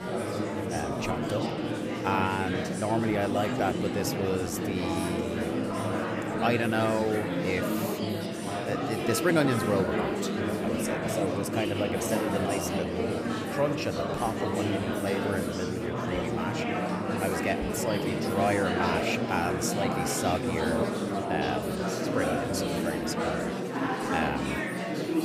um, chopped up and normally i like that but this was the i don't know if uh, the, the spring onions were overcooked. Okay. I would say. So it was kind of like instead of the nice little crunch and the pop of oniony flavor in the middle of your creamy mash, I was getting slightly drier mash and slightly soggier um, spring onions. Mm. So it was very disappointing. Um,